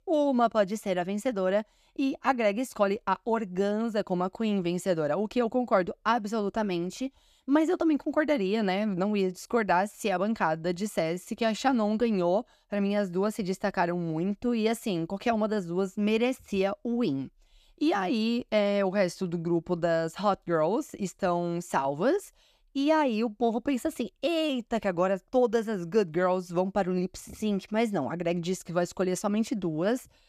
uma pode ser a vencedora. E a Greg escolhe a organza como a Queen vencedora, o que eu concordo absolutamente. Mas eu também concordaria, né, não ia discordar se a bancada dissesse que a Shannon ganhou. Pra mim, as duas se destacaram muito e, assim, qualquer uma das duas merecia o win. E aí, é, o resto do grupo das Hot Girls estão salvas. E aí, o povo pensa assim: eita, que agora todas as Good Girls vão para o lip sync? Mas não, a Greg disse que vai escolher somente duas.